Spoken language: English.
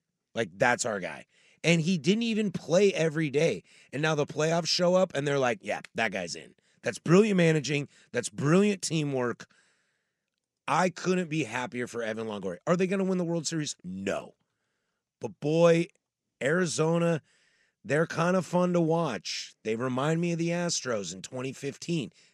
Like, that's our guy. And he didn't even play every day. And now the playoffs show up and they're like, yeah, that guy's in. That's brilliant managing, that's brilliant teamwork. I couldn't be happier for Evan Longoria. Are they going to win the World Series? No. But boy, Arizona, they're kind of fun to watch. They remind me of the Astros in 2015.